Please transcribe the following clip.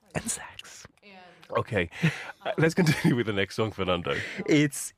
And sex. Okay, uh, let's continue with the next song, Fernando. It's